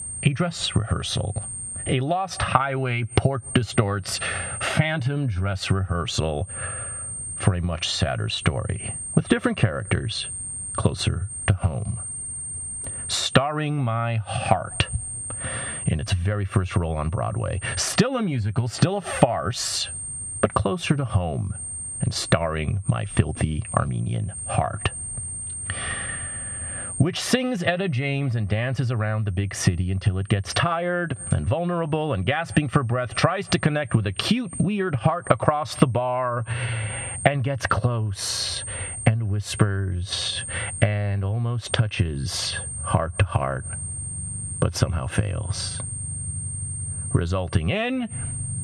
a dress rehearsal. A lost highway, port distorts, phantom dress rehearsal for a much sadder story with different characters closer to home. Starring my heart in its very first role on Broadway. Still a musical, still a farce, but closer to home and starring my filthy Armenian heart. Which sings Etta James and dances around the big city until it gets tired and vulnerable and gasping for breath, tries to connect with a cute, weird heart across the bar, and gets close and whispers and almost touches heart to heart, but somehow fails. Resulting in